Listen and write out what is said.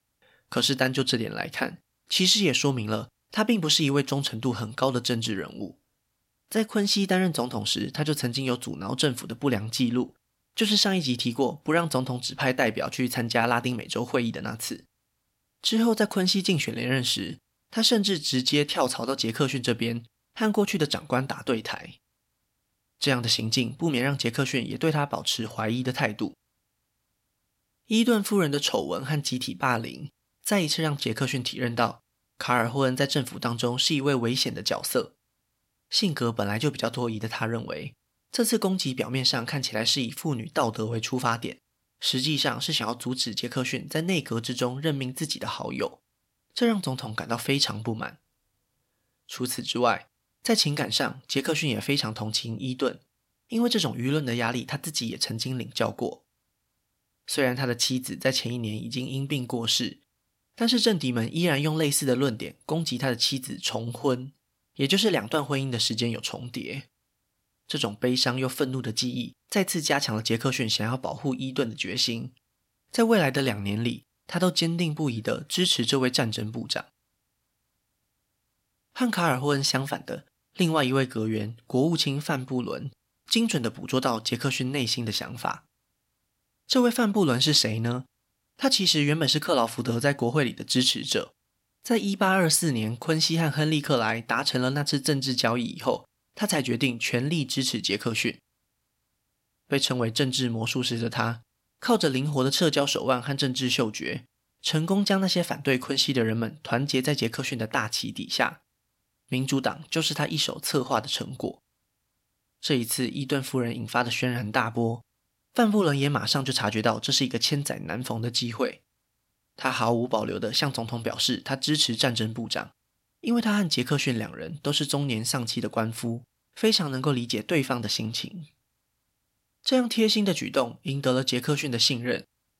可是单就这点来看，其实也说明了他并不是一位忠诚度很高的政治人物。在昆西担任总统时，他就曾经有阻挠政府的不良记录，就是上一集提过不让总统指派代表去参加拉丁美洲会议的那次。之后在昆西竞选连任时，他甚至直接跳槽到杰克逊这边，和过去的长官打对台。这样的行径不免让杰克逊也对他保持怀疑的态度。伊顿夫人的丑闻和集体霸凌再一次让杰克逊体认到，卡尔霍恩在政府当中是一位危险的角色。性格本来就比较多疑的他，认为这次攻击表面上看起来是以妇女道德为出发点，实际上是想要阻止杰克逊在内阁之中任命自己的好友，这让总统感到非常不满。除此之外，在情感上，杰克逊也非常同情伊顿，因为这种舆论的压力，他自己也曾经领教过。虽然他的妻子在前一年已经因病过世，但是政敌们依然用类似的论点攻击他的妻子重婚，也就是两段婚姻的时间有重叠。这种悲伤又愤怒的记忆，再次加强了杰克逊想要保护伊顿的决心。在未来的两年里，他都坚定不移的支持这位战争部长。和卡尔霍恩相反的，另外一位阁员国务卿范布伦，精准地捕捉到杰克逊内心的想法。这位范布伦是谁呢？他其实原本是克劳福德在国会里的支持者，在1824年昆西和亨利克莱达成了那次政治交易以后，他才决定全力支持杰克逊。被称为政治魔术师的他，靠着灵活的社交手腕和政治嗅觉，成功将那些反对昆西的人们团结在杰克逊的大旗底下。民主党就是他一手策划的成果。这一次伊顿夫人引发的轩然大波，范富人也马上就察觉到这是一个千载难逢的机会。他毫无保留地向总统表示他支持战争部长，因为他和杰克逊两人都是中年丧妻的官夫，非常能够理解对方的心情。这样贴心的举动赢得了杰克逊的信任